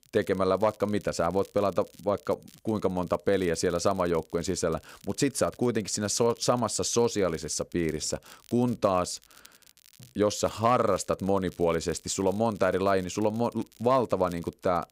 tekemällä vaikka mitä. Sä voit pelata vaikka kuinka monta peliä siellä sama joukkueen sisällä, mutta sit sä oot kuitenkin siinä so- samassa sosiaalisessa piirissä, kun taas. Jos sä harrastat monipuolisesti, sulla on monta eri lajia, niin sulla on mo- valtava niinku tää